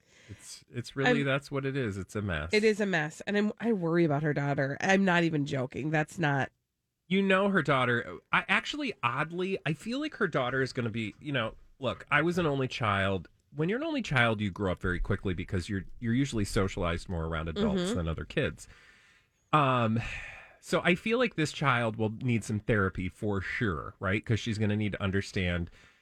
It's it's really I'm, that's what it is. It's a mess. It is a mess. And I I worry about her daughter. I'm not even joking. That's not You know her daughter. I actually oddly, I feel like her daughter is going to be, you know, look, I was an only child. When you're an only child, you grow up very quickly because you're you're usually socialized more around adults mm-hmm. than other kids. Um so I feel like this child will need some therapy for sure, right? Cuz she's going to need to understand